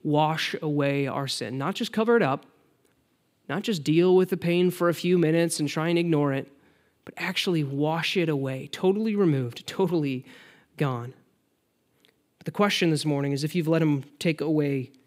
wash away our sin. Not just cover it up, not just deal with the pain for a few minutes and try and ignore it, but actually wash it away, totally removed, totally gone. But the question this morning is if you've let Him take away